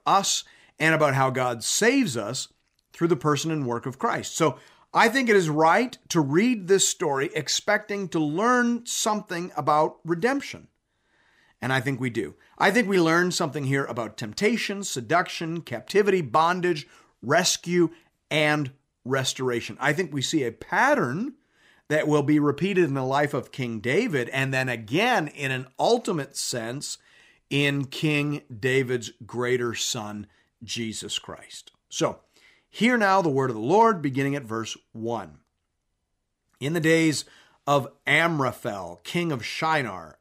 us, and about how God saves us through the person and work of Christ. So I think it is right to read this story expecting to learn something about redemption. And I think we do. I think we learn something here about temptation, seduction, captivity, bondage. Rescue and restoration. I think we see a pattern that will be repeated in the life of King David and then again in an ultimate sense in King David's greater son, Jesus Christ. So, hear now the word of the Lord beginning at verse 1. In the days of Amraphel, king of Shinar,